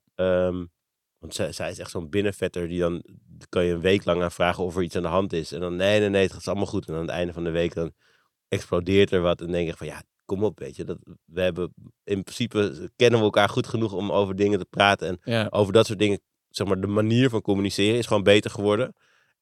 Um, want zij, zij is echt zo'n binnenvetter die dan kan je een week lang aanvragen vragen of er iets aan de hand is. En dan nee, nee, nee, het is allemaal goed. En aan het einde van de week, dan explodeert er wat. En denk ik van ja, kom op, weet je. Dat, we hebben, in principe, kennen we elkaar goed genoeg om over dingen te praten. En ja. over dat soort dingen, zeg maar, de manier van communiceren is gewoon beter geworden.